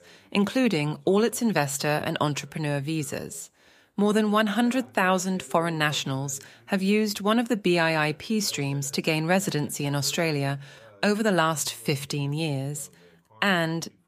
including all its investor and entrepreneur visas. More than 100,000 foreign nationals have used one of the BIIP streams to gain residency in Australia over the last 15 years, and